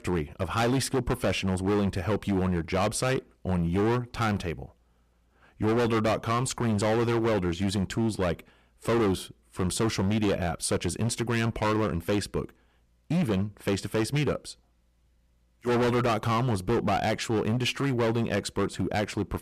of highly skilled professionals willing to help you on your job site on your timetable. Yourwelder.com screens all of their welders using tools like photos from social media apps such as Instagram, Parlor and Facebook, even face-to-face meetups. Yourwelder.com was built by actual industry welding experts who actually